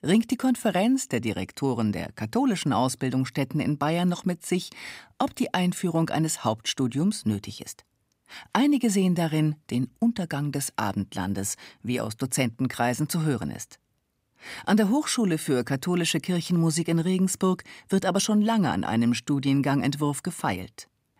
ringt die Konferenz der Direktoren der katholischen Ausbildungsstätten in Bayern noch mit sich, ob die Einführung eines Hauptstudiums nötig ist. Einige sehen darin den Untergang des Abendlandes, wie aus Dozentenkreisen zu hören ist. An der Hochschule für katholische Kirchenmusik in Regensburg wird aber schon lange an einem Studiengangentwurf gefeilt.